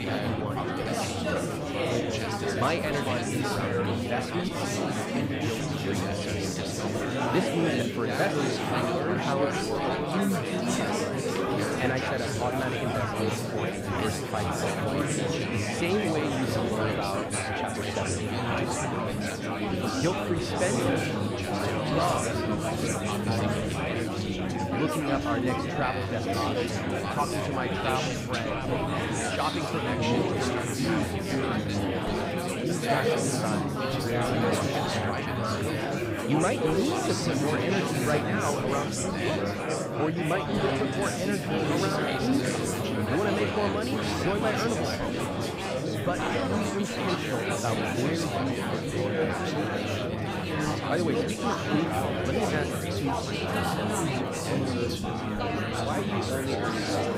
if you want to change that. My energy is around investments and guilt free spending. This means that for investing, I learned how it worked in detail and I set up automatic investing for a diversified portfolio, the same way you can learn about in chapter seven of my book. For guilt free spending, I love. Spending time and energy looking up our next travel destination, talking to my travel friends, shopping for clothes and convenience. You've got to decide where you want the energy to go. You might need to put more energy right now around student loans, or you might need to put more energy around income. You want to make more money? Join my earnable program, but be intentional about where you put your energy. By the way, speaking of income, let me ask Casey about his earnings. Why are you only earning